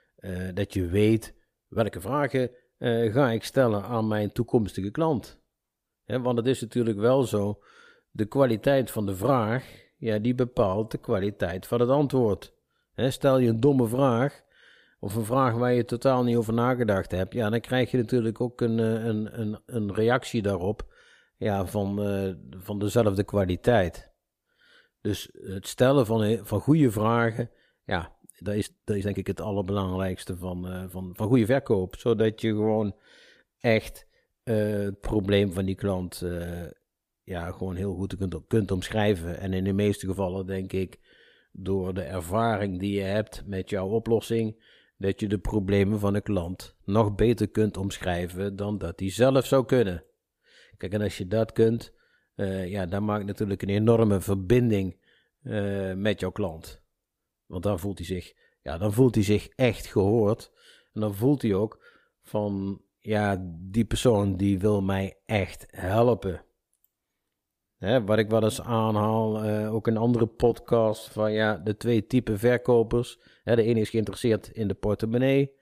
uh, dat je weet... Welke vragen eh, ga ik stellen aan mijn toekomstige klant? He, want het is natuurlijk wel zo, de kwaliteit van de vraag, ja, die bepaalt de kwaliteit van het antwoord. He, stel je een domme vraag, of een vraag waar je totaal niet over nagedacht hebt, ja, dan krijg je natuurlijk ook een, een, een, een reactie daarop ja, van, uh, van dezelfde kwaliteit. Dus het stellen van, van goede vragen, ja, dat is... Dat is denk ik het allerbelangrijkste van, uh, van, van goede verkoop. Zodat je gewoon echt uh, het probleem van die klant uh, ja, gewoon heel goed kunt, kunt omschrijven. En in de meeste gevallen denk ik, door de ervaring die je hebt met jouw oplossing, dat je de problemen van een klant nog beter kunt omschrijven dan dat hij zelf zou kunnen. Kijk, en als je dat kunt, uh, ja, dan maak je natuurlijk een enorme verbinding uh, met jouw klant. Want dan voelt hij zich... Ja, dan voelt hij zich echt gehoord. En dan voelt hij ook van... Ja, die persoon die wil mij echt helpen. Hè, wat ik wel eens aanhaal... Eh, ook in een andere podcast van ja, de twee type verkopers. Hè, de ene is geïnteresseerd in de portemonnee.